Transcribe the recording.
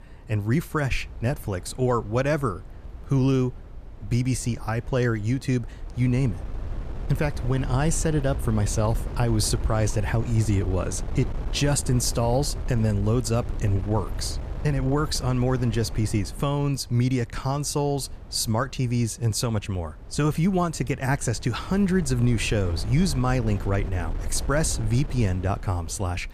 and refresh Netflix or whatever, Hulu, BBC, iPlayer, YouTube, you name it. In fact, when I set it up for myself, I was surprised at how easy it was. It just installs and then loads up and works. And it works on more than just PCs, phones, media consoles, smart TVs, and so much more. So if you want to get access to hundreds of new shows, use my link right now, expressVPN.com slash